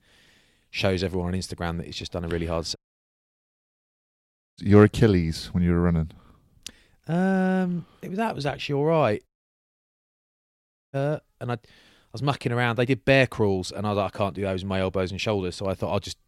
shows everyone on Instagram that he's just done a really hard session your Achilles when you were running Um it was, that was actually all right hurt and I I was mucking around. They did bear crawls, and I was like, I can't do those with my elbows and shoulders. So I thought I'd just